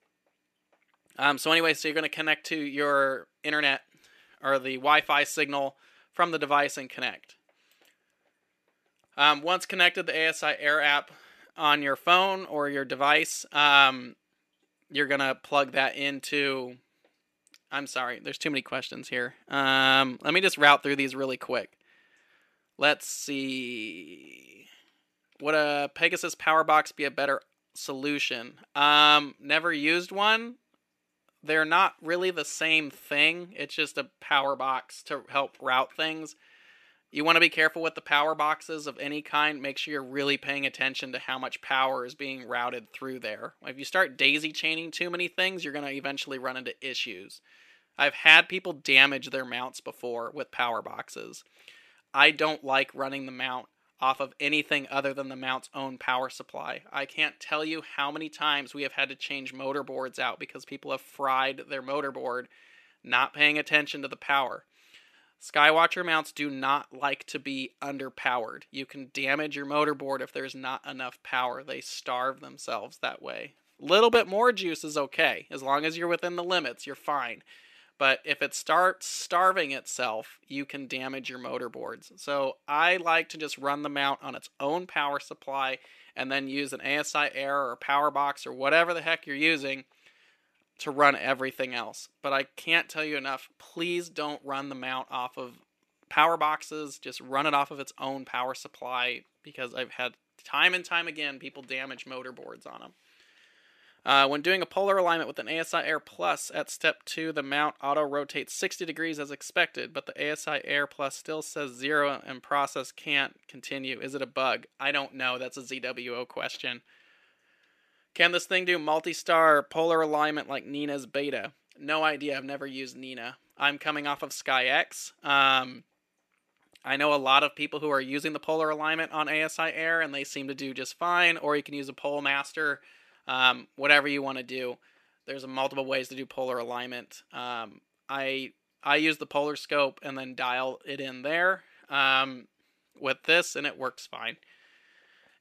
Um, so anyway, so you're going to connect to your internet or the Wi-Fi signal. From the device and connect um, once connected the asi air app on your phone or your device um, you're gonna plug that into i'm sorry there's too many questions here um, let me just route through these really quick let's see would a pegasus power box be a better solution um, never used one they're not really the same thing. It's just a power box to help route things. You want to be careful with the power boxes of any kind. Make sure you're really paying attention to how much power is being routed through there. If you start daisy chaining too many things, you're going to eventually run into issues. I've had people damage their mounts before with power boxes. I don't like running the mount. Off of anything other than the mount's own power supply. I can't tell you how many times we have had to change motorboards out because people have fried their motorboard, not paying attention to the power. Skywatcher mounts do not like to be underpowered. You can damage your motorboard if there's not enough power. They starve themselves that way. A little bit more juice is okay. As long as you're within the limits, you're fine. But if it starts starving itself, you can damage your motorboards. So I like to just run the mount on its own power supply and then use an ASI Air or power box or whatever the heck you're using to run everything else. But I can't tell you enough please don't run the mount off of power boxes. Just run it off of its own power supply because I've had time and time again people damage motorboards on them. Uh, when doing a polar alignment with an ASI Air Plus at step two, the mount auto rotates 60 degrees as expected, but the ASI Air Plus still says zero and process can't continue. Is it a bug? I don't know. That's a ZWO question. Can this thing do multi star polar alignment like Nina's beta? No idea. I've never used Nina. I'm coming off of Sky X. Um, I know a lot of people who are using the polar alignment on ASI Air and they seem to do just fine, or you can use a pole master. Um, whatever you want to do, there's multiple ways to do polar alignment. Um, I I use the polar scope and then dial it in there um, with this, and it works fine.